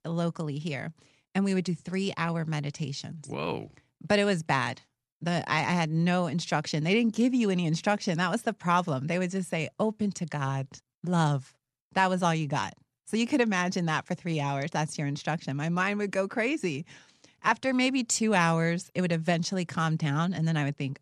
locally here, and we would do three hour meditations. Whoa! But it was bad. The I, I had no instruction. They didn't give you any instruction. That was the problem. They would just say, "Open to God, love." That was all you got. So you could imagine that for three hours. That's your instruction. My mind would go crazy. After maybe two hours, it would eventually calm down. And then I would think,